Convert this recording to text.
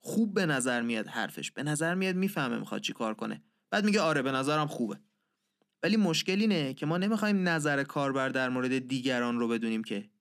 خوب به نظر میاد حرفش به نظر میاد میفهمه میخواد چی کار کنه بعد میگه آره به نظرم خوبه ولی مشکل اینه که ما نمیخوایم نظر کاربر در مورد دیگران رو بدونیم